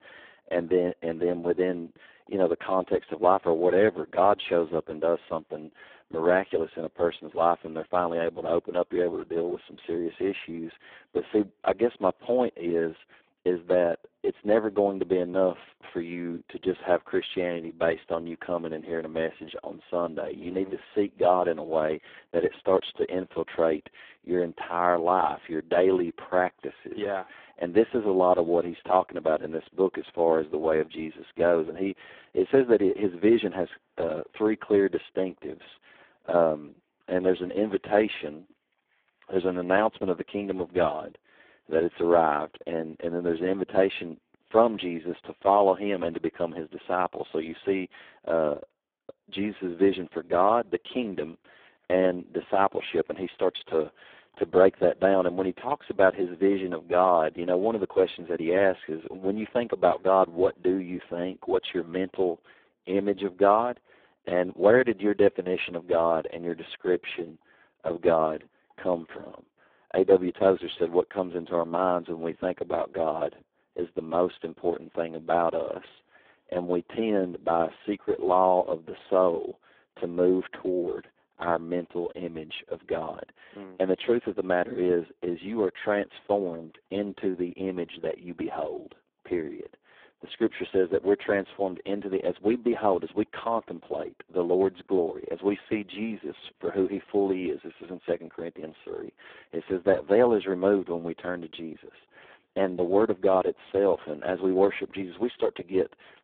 and then and then within you know the context of life or whatever, God shows up and does something miraculous in a person's life, and they're finally able to open up. You're able to deal with some serious issues. But see, I guess my point is. Is that it's never going to be enough for you to just have Christianity based on you coming and hearing a message on Sunday. You mm-hmm. need to seek God in a way that it starts to infiltrate your entire life, your daily practices. Yeah. And this is a lot of what he's talking about in this book as far as the way of Jesus goes. And he, it says that his vision has uh, three clear distinctives. Um, and there's an invitation, there's an announcement of the kingdom of God that it's arrived and, and then there's an invitation from jesus to follow him and to become his disciple so you see uh, jesus' vision for god the kingdom and discipleship and he starts to, to break that down and when he talks about his vision of god you know one of the questions that he asks is when you think about god what do you think what's your mental image of god and where did your definition of god and your description of god come from aw tozer said what comes into our minds when we think about god is the most important thing about us and we tend by a secret law of the soul to move toward our mental image of god mm-hmm. and the truth of the matter is is you are transformed into the image that you behold period the scripture says that we're transformed into the as we behold as we contemplate the lord's glory as we see jesus for who he fully is this is in 2 corinthians 3 it says that veil is removed when we turn to jesus and the word of god itself and as we worship jesus we start to get